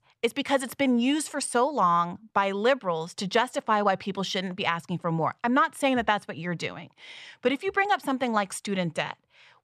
is because it's been used for so long by liberals to justify why people shouldn't be asking for more i'm not saying that that's what you're doing but if you bring up something like student debt